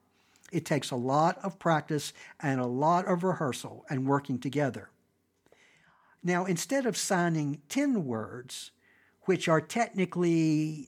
It takes a lot of practice and a lot of rehearsal and working together. Now, instead of signing 10 words, which are technically